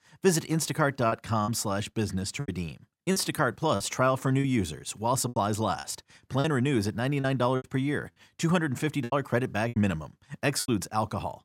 Visit instacart.com/business to redeem. Instacart Plus trial for new users while supplies last. Plan renews at $99 per year. $250 credit back minimum. Excludes alcohol.